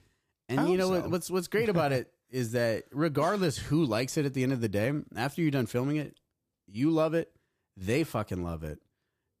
and you know so. what's what's great about it is that regardless who likes it at the end of the day after you're done filming it you love it they fucking love it